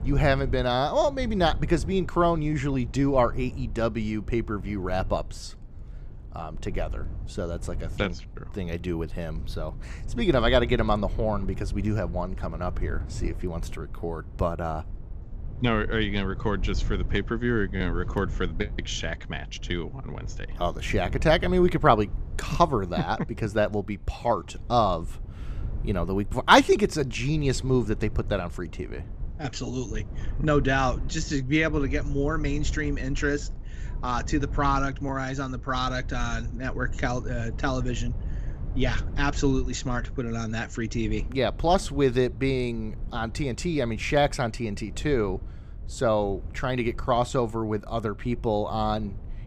you haven't been on, well, maybe not, because me and crone usually do our AEW pay per view wrap ups um together. So that's like a thing, that's thing I do with him. So speaking of, I got to get him on the horn because we do have one coming up here. See if he wants to record. But, uh, no, are you going to record just for the pay per view, or are you going to record for the Big Shack match too on Wednesday? Oh, the Shack attack! I mean, we could probably cover that because that will be part of, you know, the week. Before. I think it's a genius move that they put that on free TV. Absolutely, no doubt. Just to be able to get more mainstream interest uh, to the product, more eyes on the product on network cal- uh, television. Yeah, absolutely smart to put it on that free TV. Yeah, plus with it being on TNT, I mean, Shaq's on TNT too, so trying to get crossover with other people on,